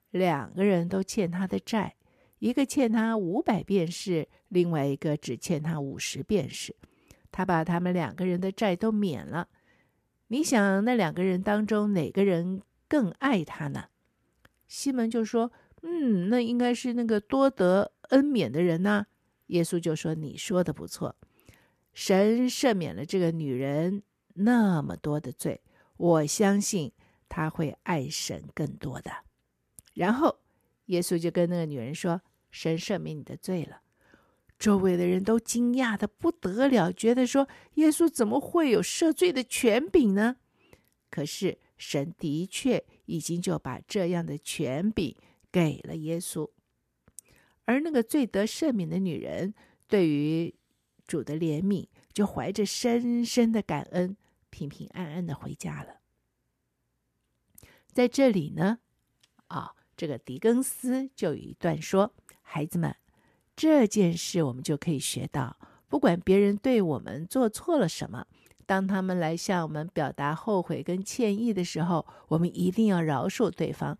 两个人都欠他的债，一个欠他五百便士，另外一个只欠他五十便士。他把他们两个人的债都免了。你想，那两个人当中哪个人更爱他呢？西门就说：“嗯，那应该是那个多得恩免的人呢、啊。”耶稣就说：“你说的不错，神赦免了这个女人那么多的罪，我相信他会爱神更多的。”然后，耶稣就跟那个女人说：“神赦免你的罪了。”周围的人都惊讶的不得了，觉得说：“耶稣怎么会有赦罪的权柄呢？”可是，神的确已经就把这样的权柄给了耶稣。而那个罪得赦免的女人，对于主的怜悯，就怀着深深的感恩，平平安安的回家了。在这里呢，啊、哦。这个狄更斯就有一段说：“孩子们，这件事我们就可以学到，不管别人对我们做错了什么，当他们来向我们表达后悔跟歉意的时候，我们一定要饶恕对方